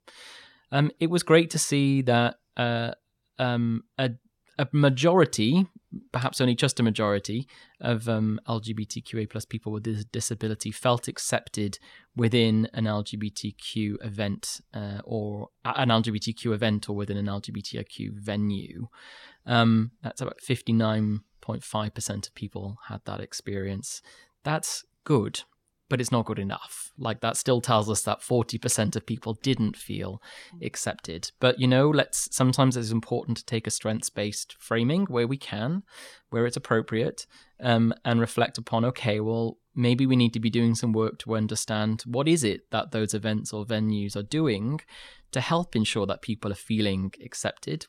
um, it was great to see that uh, um, a a majority, perhaps only just a majority, of um, LGBTQA plus people with a disability felt accepted within an LGBTQ event uh, or an LGBTQ event or within an LGBTQ venue. Um, that's about 59.5% of people had that experience. That's good. But it's not good enough. Like that still tells us that 40% of people didn't feel accepted. But you know, let's sometimes it's important to take a strengths based framing where we can where it's appropriate um, and reflect upon okay well maybe we need to be doing some work to understand what is it that those events or venues are doing to help ensure that people are feeling accepted